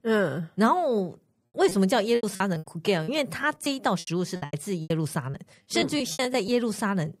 ，然后为什么叫耶路撒冷酷 u g l 因为它这一道食物是来自耶路撒冷，甚至于现在在耶路撒冷